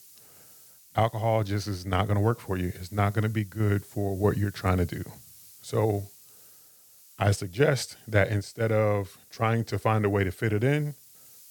alcohol just is not going to work for you it's not going to be good for what you're trying to do so I suggest that instead of trying to find a way to fit it in